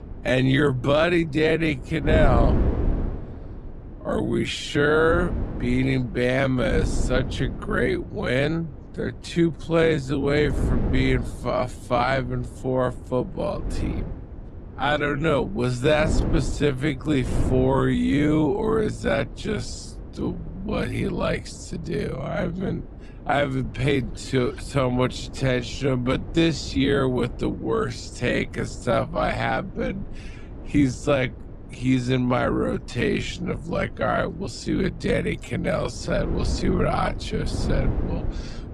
and your buddy Danny Cannell. Are we sure beating Bama is such a great win? They're two plays away from being a f- 5 and 4 football team. I don't know. Was that specifically for you or is that just the, what he likes to do? I haven't I haven't paid too, so much attention to him, but this year with the worst take and stuff I have been, he's like he's in my rotation of like, all right, we'll see what Danny Cannell said, we'll see what Acho said. Well,